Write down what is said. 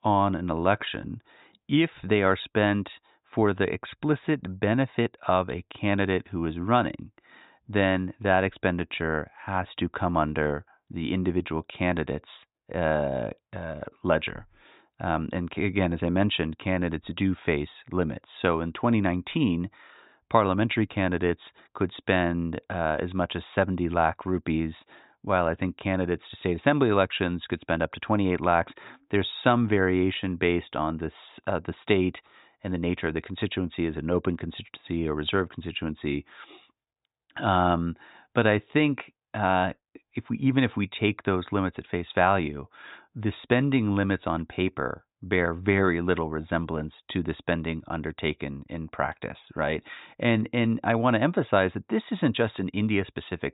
on an election. If they are spent for the explicit benefit of a candidate who is running, then that expenditure has to come under the individual candidate's uh, uh, ledger. Um, and again, as I mentioned, candidates do face limits. So in 2019, parliamentary candidates could spend uh, as much as 70 lakh rupees while i think candidates to state assembly elections could spend up to 28 lakhs there's some variation based on this, uh, the state and the nature of the constituency is an open constituency or reserved constituency um, but i think uh, if we, even if we take those limits at face value the spending limits on paper bear very little resemblance to the spending undertaken in practice right and and i want to emphasize that this isn't just an india